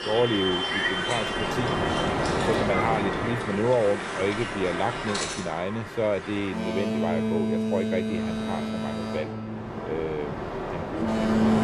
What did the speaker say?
skal overleve i et demokratisk parti, sådan at man har lidt politimanøvrerum og ikke bliver lagt ned af sine egne, så er det en nødvendig vej at gå. Jeg tror ikke rigtigt, at han har så mange valg, øh, den gode præsident